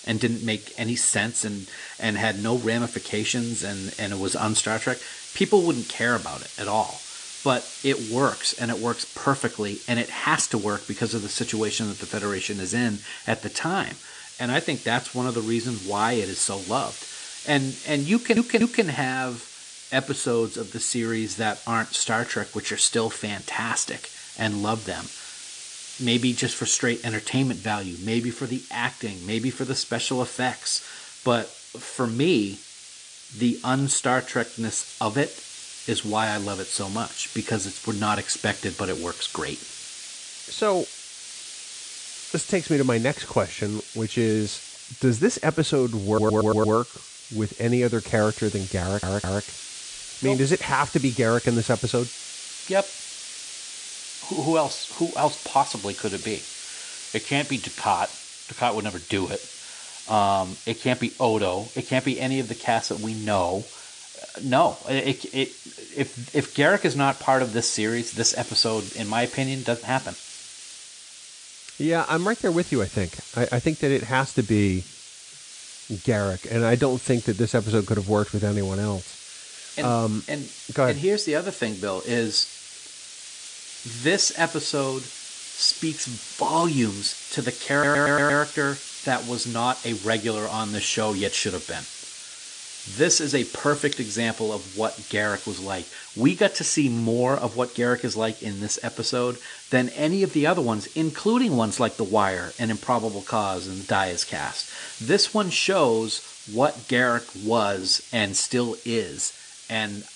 and didn't make any sense and, and had no ramifications and, and it was on Star Trek, people wouldn't care about it at all. But it works and it works perfectly and it has to work because of the situation that the Federation is in at the time. And I think that's one of the reasons why it is so loved. And, and you can have. Episodes of the series that aren't Star Trek, which are still fantastic, and love them. Maybe just for straight entertainment value. Maybe for the acting. Maybe for the special effects. But for me, the unStar Trekness of it is why I love it so much because it's we not expected, but it works great. So this takes me to my next question, which is: Does this episode work with any other character than Garrick? I mean, does it have to be Garrick in this episode? Yep. Who, who else Who else possibly could it be? It can't be Ducat. Ducat would never do it. Um, it can't be Odo. It can't be any of the casts that we know. Uh, no. It, it, it, if, if Garrick is not part of this series, this episode, in my opinion, doesn't happen. Yeah, I'm right there with you, I think. I, I think that it has to be Garrick. And I don't think that this episode could have worked with anyone else. And, um, and, go and here's the other thing, Bill, is this episode speaks volumes to the character that was not a regular on the show, yet should have been. This is a perfect example of what Garrick was like. We got to see more of what Garrick is like in this episode than any of the other ones, including ones like The Wire and Improbable Cause and The Die Cast. This one shows what Garrick was and still is. And